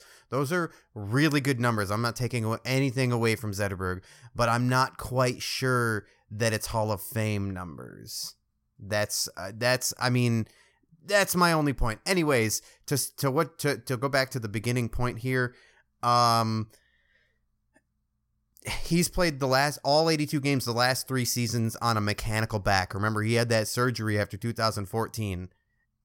those are really good numbers. I'm not taking anything away from Zetterberg, but I'm not quite sure that it's Hall of Fame numbers. That's uh, that's I mean. That's my only point. Anyways, to to what to, to go back to the beginning point here. Um he's played the last all 82 games the last 3 seasons on a mechanical back. Remember he had that surgery after 2014